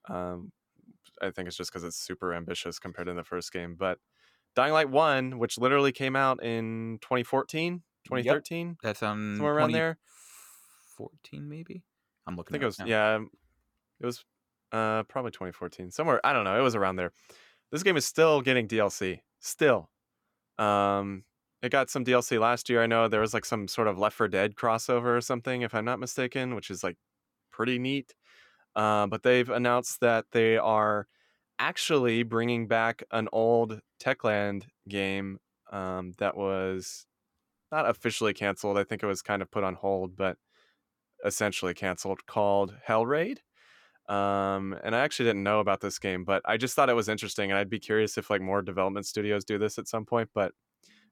um, I think it's just because it's super ambitious compared to the first game. But Dying Light 1, which literally came out in 2014, 2013, yep. That's, um, somewhere around 20... there. 14, maybe. I'm looking at it. Right was, yeah, it was uh, probably 2014, somewhere. I don't know. It was around there. This game is still getting DLC. Still. Um, it got some dlc last year i know there was like some sort of left for dead crossover or something if i'm not mistaken which is like pretty neat uh, but they've announced that they are actually bringing back an old techland game Um, that was not officially canceled i think it was kind of put on hold but essentially canceled called hell raid um, and i actually didn't know about this game but i just thought it was interesting and i'd be curious if like more development studios do this at some point but